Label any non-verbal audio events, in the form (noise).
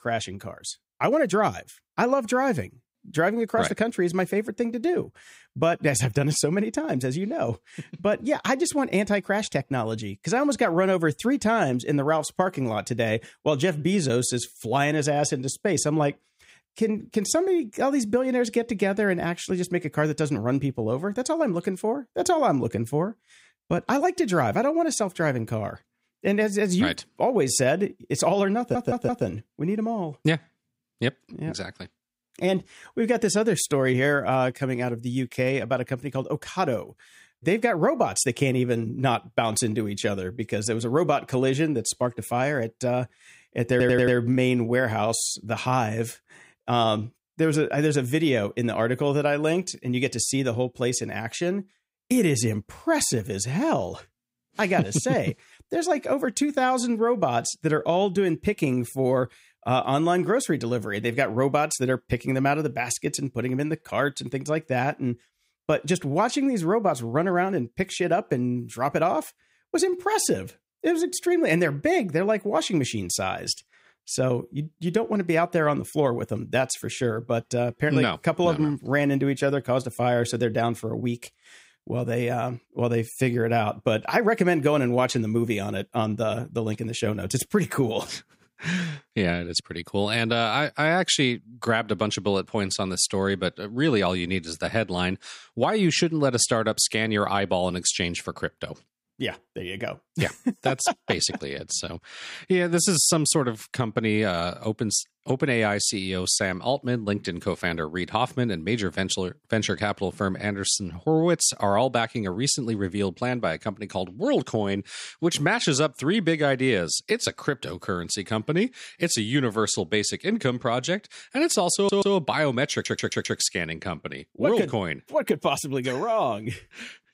crashing cars. I want to drive. I love driving. Driving across right. the country is my favorite thing to do, but as yes, I've done it so many times, as you know. But yeah, I just want anti crash technology because I almost got run over three times in the Ralph's parking lot today. While Jeff Bezos is flying his ass into space, I'm like, can can somebody? All these billionaires get together and actually just make a car that doesn't run people over? That's all I'm looking for. That's all I'm looking for. But I like to drive. I don't want a self driving car. And as as you right. always said, it's all or nothing. We need them all. Yeah. Yep. Yeah. Exactly. And we've got this other story here uh, coming out of the UK about a company called Okado. They've got robots that can't even not bounce into each other because there was a robot collision that sparked a fire at uh, at their main warehouse, the Hive. Um, there was a, there's a video in the article that I linked, and you get to see the whole place in action. It is impressive as hell. I gotta (laughs) say, there's like over 2,000 robots that are all doing picking for. Uh, online grocery delivery—they've got robots that are picking them out of the baskets and putting them in the carts and things like that. And but just watching these robots run around and pick shit up and drop it off was impressive. It was extremely, and they're big—they're like washing machine sized. So you you don't want to be out there on the floor with them, that's for sure. But uh, apparently, no, a couple no, of no. them ran into each other, caused a fire, so they're down for a week while they uh, while they figure it out. But I recommend going and watching the movie on it on the the link in the show notes. It's pretty cool. (laughs) Yeah, it is pretty cool. And uh, I, I actually grabbed a bunch of bullet points on this story, but really all you need is the headline Why You Shouldn't Let a Startup Scan Your Eyeball in Exchange for Crypto. Yeah, there you go. (laughs) yeah, that's basically it. So, yeah, this is some sort of company. Uh, Open OpenAI CEO Sam Altman, LinkedIn co-founder Reid Hoffman, and major venture venture capital firm Anderson Horowitz are all backing a recently revealed plan by a company called Worldcoin, which matches up three big ideas. It's a cryptocurrency company. It's a universal basic income project, and it's also a biometric scanning company. Worldcoin. What could, what could possibly go wrong? (laughs)